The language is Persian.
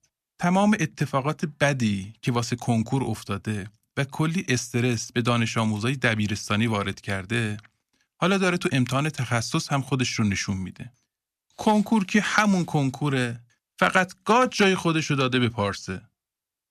تمام اتفاقات بدی که واسه کنکور افتاده و کلی استرس به دانش آموزای دبیرستانی وارد کرده حالا داره تو امتحان تخصص هم خودش رو نشون میده کنکور که همون کنکوره فقط گاد جای خودش رو داده به پارسه